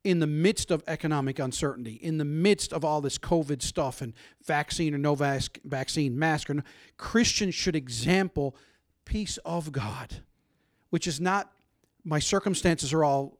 in the midst of economic uncertainty, in the midst of all this COVID stuff and vaccine or no vac- vaccine mask or no? Christians should example peace of God, which is not my circumstances are all